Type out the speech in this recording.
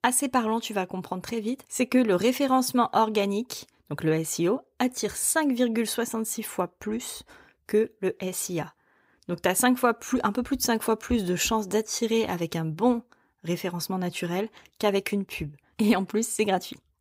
assez parlant, tu vas comprendre très vite, c'est que le référencement organique, donc le SEO, attire 5,66 fois plus que le SIA. Donc tu as un peu plus de 5 fois plus de chances d'attirer avec un bon référencement naturel qu'avec une pub. Et en plus, c'est gratuit.